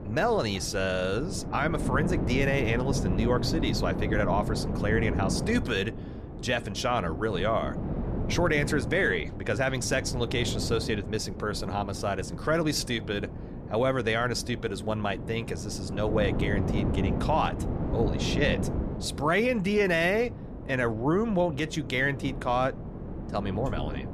Melanie says, I'm a forensic DNA analyst in New York City, so I figured I'd offer some clarity on how stupid Jeff and Shauna really are. The short answer is very, because having sex and location associated with missing person homicide is incredibly stupid. However, they aren't as stupid as one might think, as this is no way of guaranteeing getting caught. Holy shit. Spraying DNA in a room won't get you guaranteed caught. Tell me more, Melanie.